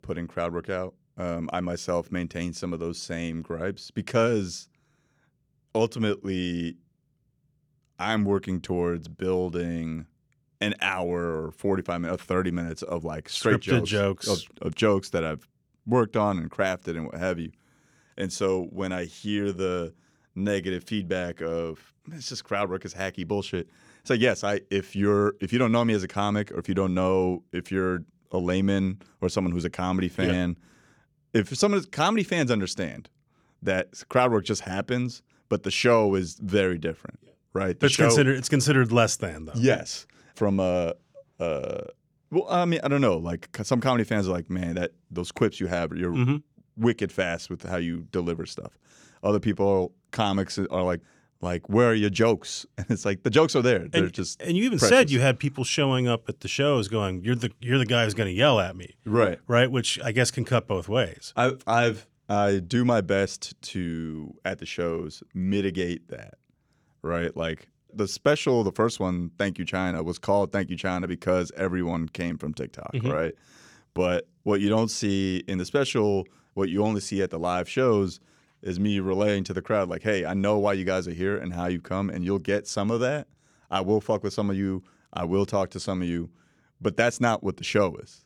putting crowd work out. Um, I myself maintain some of those same gripes because ultimately I'm working towards building an hour or forty five minutes, or thirty minutes of like straight Scripted jokes, jokes. Of, of jokes that I've worked on and crafted and what have you. And so when I hear the negative feedback of it's just crowd work, is hacky bullshit. It's like yes, I if you're if you don't know me as a comic, or if you don't know if you're a layman or someone who's a comedy fan, yeah. if some of the comedy fans understand that crowd work just happens, but the show is very different, right? The it's, show, considered, it's considered less than though. Yes, from a uh, uh, well, I mean I don't know, like some comedy fans are like, man, that those quips you have, you're. Mm-hmm wicked fast with how you deliver stuff. Other people comics are like like where are your jokes? And it's like the jokes are there. And, They're just And you even precious. said you had people showing up at the shows going you're the you're the guy who's going to yell at me. Right. Right, which I guess can cut both ways. I I've I do my best to at the shows mitigate that. Right? Like the special the first one Thank You China was called Thank You China because everyone came from TikTok, mm-hmm. right? But what you don't see in the special, what you only see at the live shows is me relaying to the crowd like, hey, I know why you guys are here and how you come and you'll get some of that. I will fuck with some of you. I will talk to some of you, but that's not what the show is.